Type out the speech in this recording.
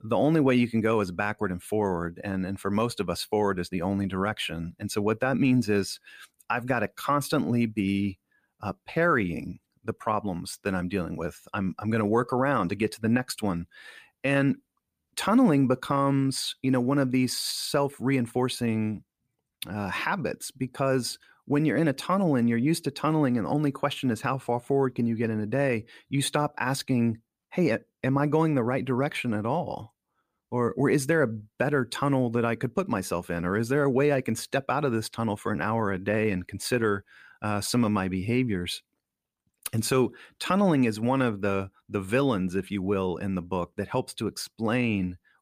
the only way you can go is backward and forward, and and for most of us, forward is the only direction. And so what that means is I've got to constantly be uh, parrying the problems that I'm dealing with. I'm, I'm going to work around to get to the next one. And tunneling becomes, you know, one of these self-reinforcing uh, habits, because when you're in a tunnel and you're used to tunneling, and the only question is, how far forward can you get in a day, you stop asking, "Hey, am I going the right direction at all?" Or, or is there a better tunnel that I could put myself in or is there a way I can step out of this tunnel for an hour a day and consider uh, some of my behaviors and so tunneling is one of the the villains if you will in the book that helps to explain